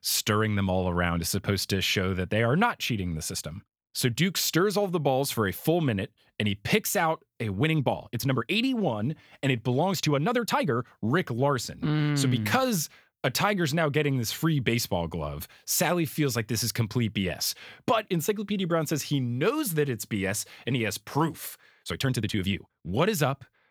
stirring them all around is supposed to show that they are not cheating the system so, Duke stirs all the balls for a full minute and he picks out a winning ball. It's number 81 and it belongs to another Tiger, Rick Larson. Mm. So, because a Tiger's now getting this free baseball glove, Sally feels like this is complete BS. But Encyclopedia Brown says he knows that it's BS and he has proof. So, I turn to the two of you. What is up